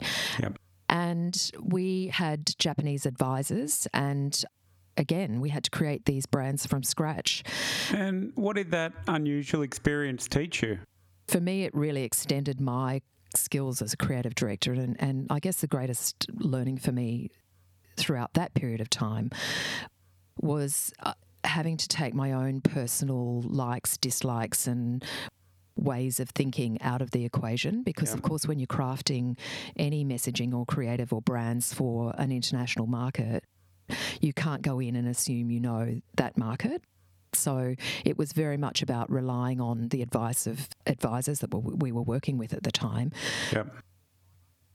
and we had japanese advisors and again we had to create these brands from scratch and what did that unusual experience teach you for me it really extended my skills as a creative director and, and i guess the greatest learning for me throughout that period of time. Was having to take my own personal likes, dislikes, and ways of thinking out of the equation. Because, yeah. of course, when you're crafting any messaging or creative or brands for an international market, you can't go in and assume you know that market. So it was very much about relying on the advice of advisors that we were working with at the time yeah.